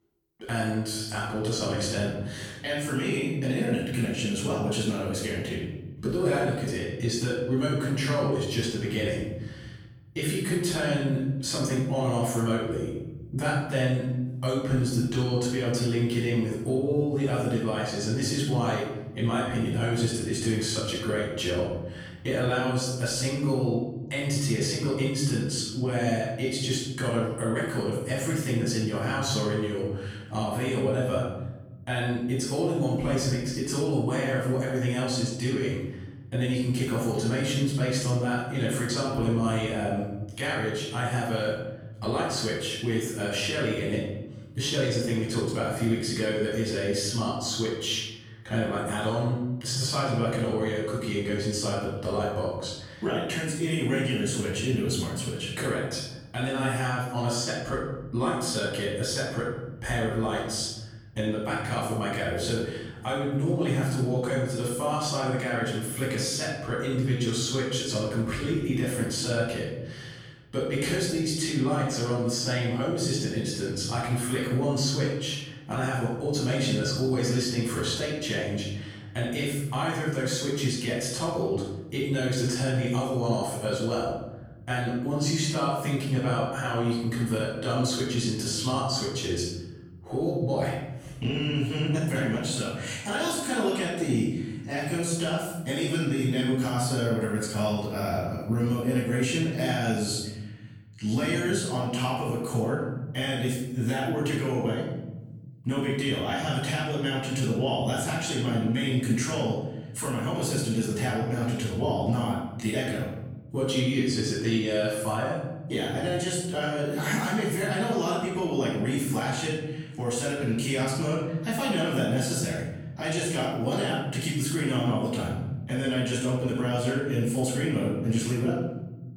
and Apple to some extent. And for me, an internet connection as well, which is not always guaranteed. But the way I look at it is that remote control is just the beginning. If you can turn something on and off remotely, that then opens the door to be able to link it in with all the other devices. And this is why, in my opinion, Home Assistant is doing such a great job. It allows a single Entity, a single instance where it's just got a, a record of everything that's in your house or in your RV or whatever. And it's all in one place and it's, it's all aware of what everything else is doing. And then you can kick off automations based on that. You know, for example, in my um, garage, I have a, a light switch with a Shelly in it. The Shelly is a thing we talked about a few weeks ago that is a smart switch kind of like add on. It's the size of like an Oreo cookie and goes inside the, the light box. Right. Turns any regular switch into a smart switch. Correct. And then I have on a separate light circuit a separate pair of lights in the back half of my garage. So that I would normally have to walk over to the far side of the garage and flick a separate individual switch that's on a completely different circuit. But because these two lights are on the same home assistant instance, I can flick one switch and I have an automation that's always listening for a state change. And if either of those switches gets toggled, it knows to turn the other one off as well. And once you start thinking about how you can convert dumb switches into smart switches, oh boy, mm-hmm, very much so. And I also kind of look at the Echo stuff and even the Nebucasa or whatever it's called uh, remote integration as layers on top of a core. And if that were to go away. No big deal. I have a tablet mounted to the wall. That's actually my main control for my home assistant. Is the tablet mounted to the wall, not the Echo? What do you use? Is it the uh, Fire? Yeah, and I just uh, I made. Ver- I know a lot of people will like reflash it or set up in kiosk mode. I find none of that necessary. I just got one app to keep the screen on all the time, and then I just open the browser in full screen mode and just leave it up,